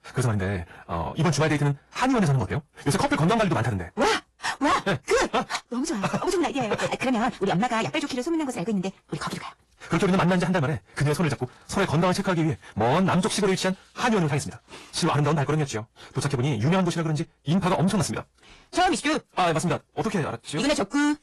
그래서 말인데 어, 이번 주말 데이트는 한의원에서 하는 거 어때요? 요새 커플 건강관리도 많다던데. 와! 와! 굿! 네. 아! 너무 좋아요. 너무 좋은 아이디어예요. 그러면 우리 엄마가 약발 좋기로 소문난 곳을 알고 있는데 우리 거기로 가요. 그렇게 우리는 만난 지한달 만에 그녀의 손을 잡고 서로의 건강을 체크하기 위해 먼 남쪽 시골에 위치한 한의원으로 향했습니다. 실로 아름다운 발걸음이었지요. 도착해보니 유명한 곳이라 그런지 인파가 엄청났습니다. 처음이시죠? 아, 맞습니다. 어떻게 알았지요? 이근에 접구